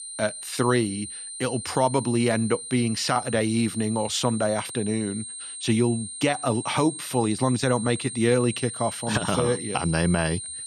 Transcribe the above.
at 3, it'll probably end up being Saturday evening or Sunday afternoon. So you'll get, a, hopefully, as long as they don't make it the early kickoff on the oh, 30th. And they may.